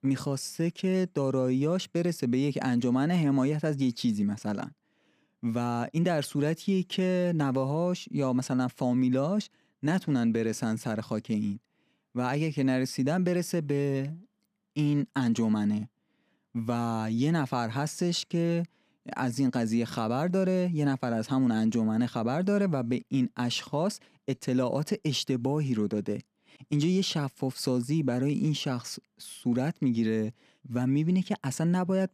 میخواسته که داراییاش برسه به یک انجمن حمایت از یه چیزی مثلا و این در صورتیه که نواهاش یا مثلا فامیلاش نتونن برسن سر خاک این و اگه که نرسیدن برسه به این انجمنه و یه نفر هستش که از این قضیه خبر داره یه نفر از همون انجمنه خبر داره و به این اشخاص اطلاعات اشتباهی رو داده اینجا یه شفافسازی برای این شخص صورت میگیره و میبینه که اصلا نباید